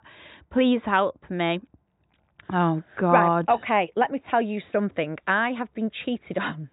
Please help me. Oh God. Right. Okay, let me tell you something. I have been cheated on.